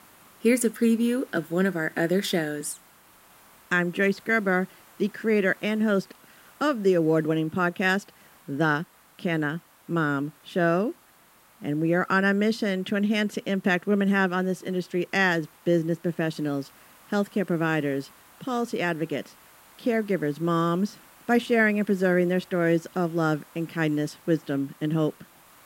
Here's a preview of one of our other shows. I'm Joyce Gerber the creator and host of the award-winning podcast, The Canna Mom Show. And we are on a mission to enhance the impact women have on this industry as business professionals, healthcare providers, policy advocates, caregivers, moms, by sharing and preserving their stories of love and kindness, wisdom, and hope.